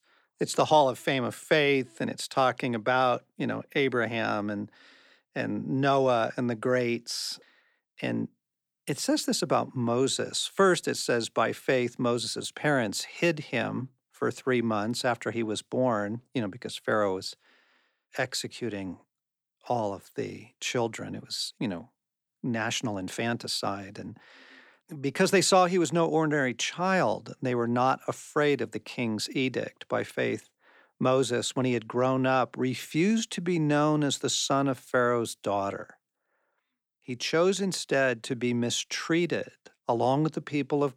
it's the hall of fame of faith and it's talking about you know abraham and and noah and the greats and it says this about moses first it says by faith moses' parents hid him for three months after he was born you know because pharaoh was executing all of the children it was you know national infanticide and because they saw he was no ordinary child, they were not afraid of the king's edict. By faith, Moses, when he had grown up, refused to be known as the son of Pharaoh's daughter. He chose instead to be mistreated along with the people of